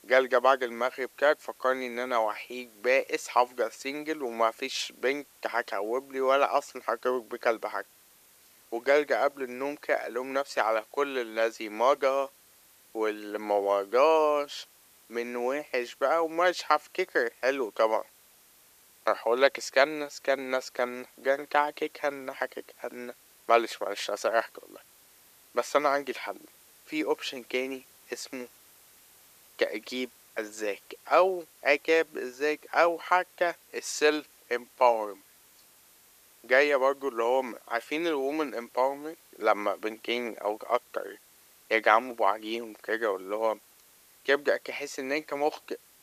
جلجة بعد المغرب كاك فكرني ان انا وحيد بائس حفجر سينجل ومفيش بنك بنت حكا ولا اصلا حكاوبك بكلب حكا وجلجة قبل النوم كألوم نفسي على كل الذي ما واللي من وحش بقى ومش حف كيكر حلو طبعا راح اقول لك اسكن اسكن اسكن جان كاكيك معلش معلش هسرحك والله بس انا عندي الحل في اوبشن كاني اسمه كأكيب أجيب أو اكاب ازيك أو حكة السلف إمباورمنت جاية برضه اللي هو عارفين الومن إمباورمنت لما بنكين أو أكتر يدعموا بعجيهم كده واللي هو تبدأ تحس إن أنت مخطئ